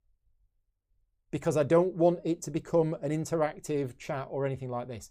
because I don't want it to become an interactive chat or anything like this.